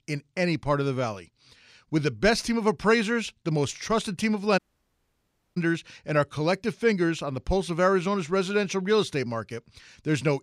in any part of the Valley. With the best team of appraisers, the most trusted team of lenders, and our collective fingers on the pulse of Arizona's residential real estate market, there's no